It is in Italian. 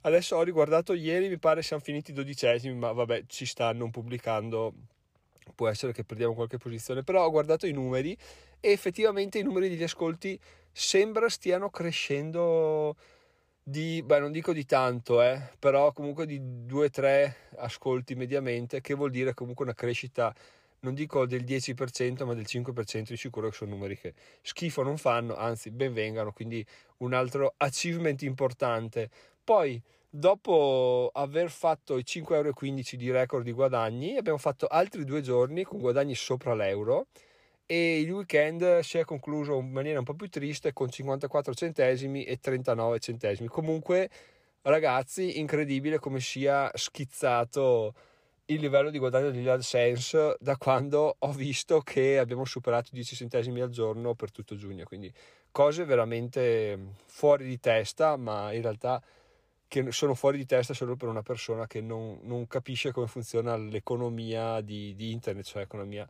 Adesso ho riguardato ieri, mi pare siamo finiti i dodicesimi, ma vabbè, ci stanno pubblicando. Può essere che perdiamo qualche posizione. Però ho guardato i numeri e effettivamente i numeri degli ascolti sembra stiano crescendo. Di, beh, non dico di tanto, eh, però comunque di 2-3 ascolti mediamente, che vuol dire comunque una crescita, non dico del 10%, ma del 5%. Di sicuro che sono numeri che schifo non fanno, anzi, benvengano. Quindi, un altro achievement importante. Poi, dopo aver fatto i 5,15 di record di guadagni, abbiamo fatto altri due giorni con guadagni sopra l'euro. E il weekend si è concluso in maniera un po' più triste con 54 centesimi e 39 centesimi. Comunque, ragazzi, incredibile come sia schizzato il livello di guadagno di Al Sense da quando ho visto che abbiamo superato i 10 centesimi al giorno per tutto giugno. Quindi cose veramente fuori di testa, ma in realtà che sono fuori di testa solo per una persona che non, non capisce come funziona l'economia di, di internet, cioè l'economia...